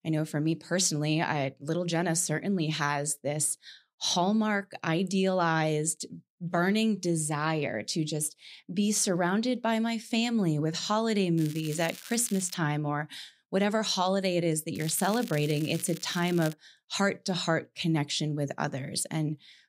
i know for me personally i little jenna certainly has this hallmark idealized burning desire to just be surrounded by my family with holiday movies at christmas time or Whatever holiday it is that you're celebrating, it's a time of heart to heart connection with others. And